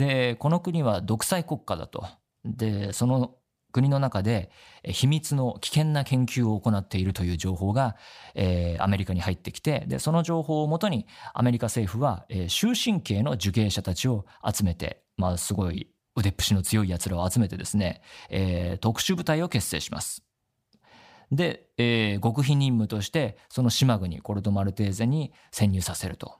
この国は独裁国家だと。で、その、国のの中で秘密の危険な研究を行っているという情報が、えー、アメリカに入ってきてでその情報をもとにアメリカ政府は、えー、終身刑の受刑者たちを集めてまあすごい腕っぷしの強いやつらを集めてですね、えー、特殊部隊を結成しますで、えー、極秘任務としてその島国コルドマルテーゼに潜入させると。